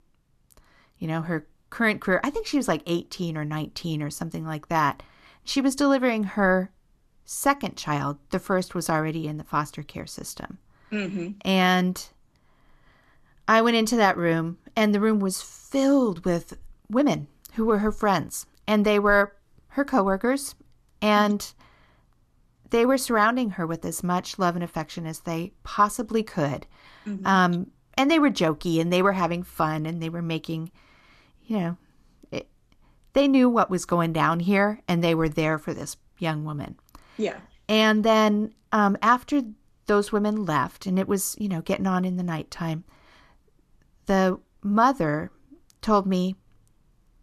you know, her current career. I think she was like eighteen or nineteen or something like that. She was delivering her second child; the first was already in the foster care system. Mm-hmm. And I went into that room, and the room was filled with women who were her friends, and they were her coworkers, and they were surrounding her with as much love and affection as they possibly could. Mm-hmm. Um, and they were jokey, and they were having fun, and they were making, you know, it, they knew what was going down here, and they were there for this young woman. Yeah. And then um, after those women left, and it was, you know, getting on in the nighttime, the mother told me